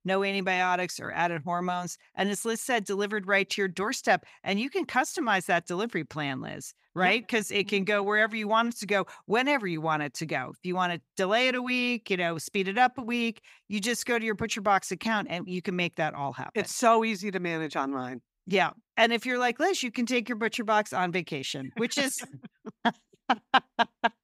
no antibiotics or added hormones. And as Liz said, delivered right to your doorstep. And you can customize that delivery plan, Liz, right? Because yep. it can go wherever you want it to go, whenever you want it to go. If you want to delay it a week, you know, speed it up a week, you just go to your ButcherBox account and you can make that all happen. It's so easy to manage online. Yeah, and if you're like Liz, you can take your butcher box on vacation, which is